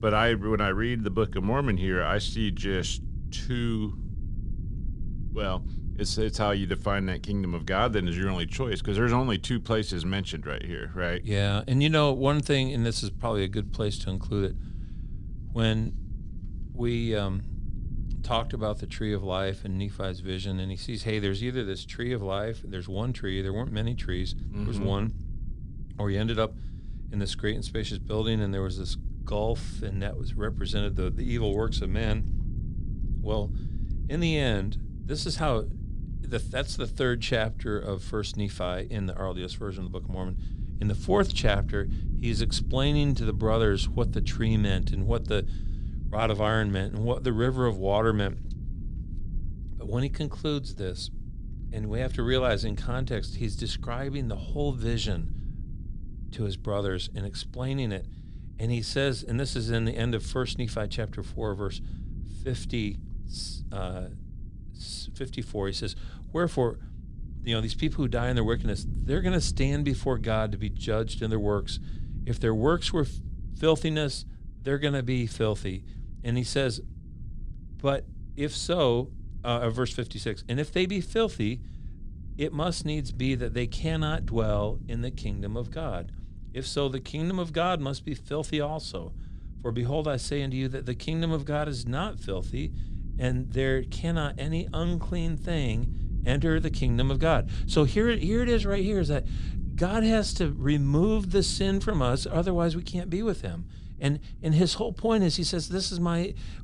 but i when i read the book of mormon here i see just two well it's it's how you define that kingdom of god then is your only choice because there's only two places mentioned right here right yeah and you know one thing and this is probably a good place to include it when we um Talked about the tree of life and Nephi's vision, and he sees, hey, there's either this tree of life, and there's one tree, there weren't many trees, mm-hmm. there was one, or he ended up in this great and spacious building and there was this gulf, and that was represented the, the evil works of men. Well, in the end, this is how the, that's the third chapter of First Nephi in the RLDS version of the Book of Mormon. In the fourth chapter, he's explaining to the brothers what the tree meant and what the rod of iron meant and what the river of water meant but when he concludes this and we have to realize in context he's describing the whole vision to his brothers and explaining it and he says and this is in the end of 1 nephi chapter 4 verse 50 uh, 54 he says wherefore you know these people who die in their wickedness they're going to stand before god to be judged in their works if their works were f- filthiness they're going to be filthy and he says, but if so, uh, verse 56, and if they be filthy, it must needs be that they cannot dwell in the kingdom of God. If so, the kingdom of God must be filthy also. For behold, I say unto you that the kingdom of God is not filthy, and there cannot any unclean thing enter the kingdom of God. So here, here it is right here is that God has to remove the sin from us, otherwise, we can't be with him. And, and his whole point is he says, this is my